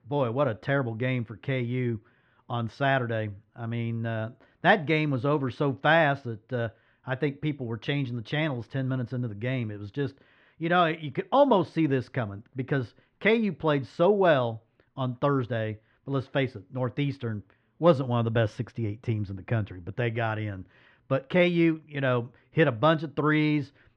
boy! What a terrible game for KU on Saturday. I mean, uh, that game was over so fast that uh, I think people were changing the channels ten minutes into the game. It was just, you know, you could almost see this coming because KU played so well on Thursday. But let's face it, Northeastern wasn't one of the best 68 teams in the country, but they got in. But KU, you know, hit a bunch of threes,